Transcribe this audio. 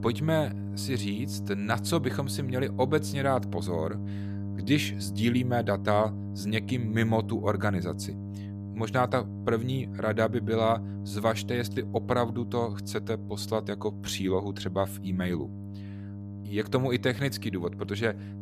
si říct, na co bychom si měli obecně dát pozor, když sdílíme data s někým mimo tu organizaci. Možná ta první rada by byla: zvažte, jestli opravdu to chcete poslat jako přílohu třeba v e-mailu. Je k tomu i technický důvod, protože